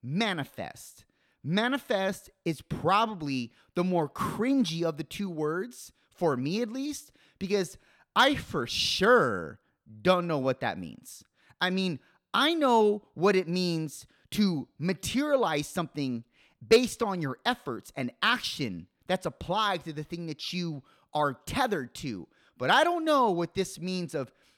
manifest. manifest is probably the more cringy of the two words, for me at least, because i for sure don't know what that means. i mean, i know what it means to materialize something based on your efforts and action that's applied to the thing that you are tethered to, but i don't know what this means of